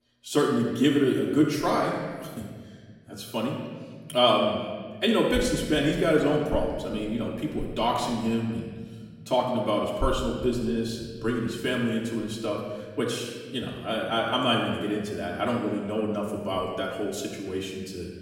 certainly give it a, a good try. That's funny. Um, and you know, and Span he's got his own problems. I mean, you know, people are doxing him and talking about his personal business and bringing his family into it and stuff which you know I, I i'm not even gonna get into that i don't really know enough about that whole situation to